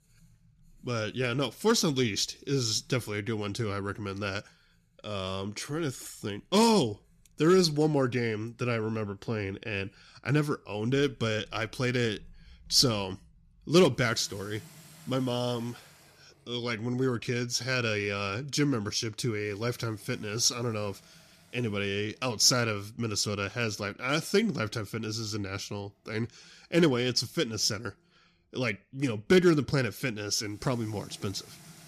But yeah, no, Force unleashed is definitely a good one too. I recommend that. Uh, I'm trying to think. Oh, there is one more game that I remember playing, and I never owned it, but I played it. So, little backstory: my mom, like when we were kids, had a uh, gym membership to a Lifetime Fitness. I don't know if anybody outside of minnesota has like, i think lifetime fitness is a national thing anyway it's a fitness center like you know bigger than planet fitness and probably more expensive